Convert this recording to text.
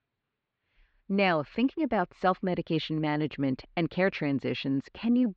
Now, thinking about self-medication management and care transitions, can you